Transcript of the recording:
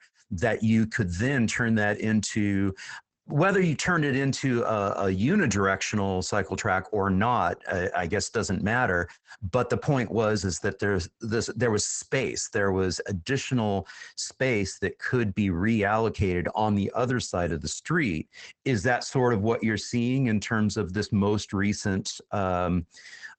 that you could then turn that into whether you turned it into a, a unidirectional cycle track or not I, I guess doesn't matter but the point was is that there's this, there was space there was additional space that could be reallocated on the other side of the street is that sort of what you're seeing in terms of this most recent um,